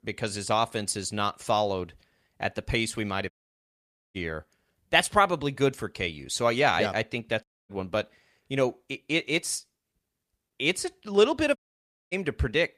because his offense is not followed at the pace we might have year that's probably good for ku so yeah, yeah. I, I think that's good one but you know it, it it's it's a little bit of game to predict